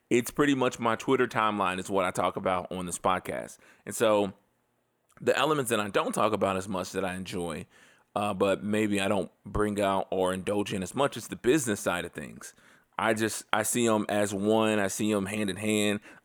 it's pretty much my Twitter timeline, is what I talk about on this podcast. And so the elements that I don't talk about as much that I enjoy, uh, but maybe I don't bring out or indulge in as much, is the business side of things. I just I see them as one. I see them hand in hand.